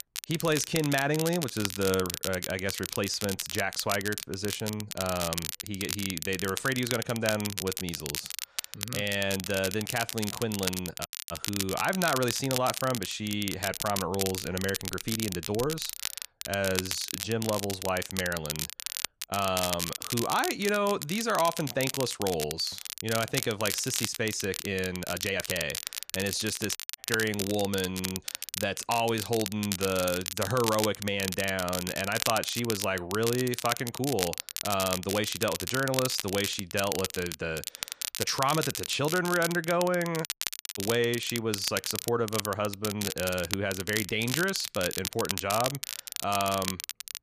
he plays ken mattingly which is the uh, i guess replacement jack Swagger position um, he, he, they, they were afraid he was going to come down with measles Mm-hmm. And uh, then Kathleen Quinlan, uh, who I've not really seen a lot from, but she had prominent roles in American Graffiti and The Doors as Jim Lovell's wife Marilyn. Um, who I, you know, these are often thankless roles. You know, I think of like Sissy Spacek in uh, JFK, and it's just this hectoring woman that's always holding the the heroic man down. And I thought she was like really fucking cool. Um, the way she dealt with the journalists, the way she dealt with the the the trauma that the children were undergoing, the way she was like supportive of her husband, uh, who has a very dangerous but important job. Um, I